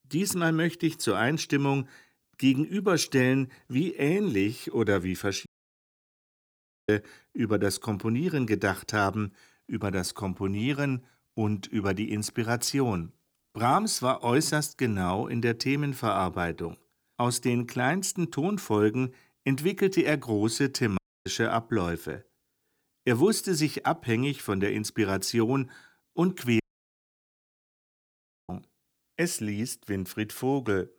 Diesmal möchte ich zur Einstimmung gegenüberstellen, wie ähnlich oder wie verschieden Freunde über das Komponieren gedacht haben, über das Komponieren und über die Inspiration. Brahms war äußerst genau in der Themenverarbeitung. Aus den kleinsten Tonfolgen entwickelte er große thematische Abläufe. Er wusste sich abhängig von der Inspiration und quälte Verarbeitung. Es liest Winfried Vogel.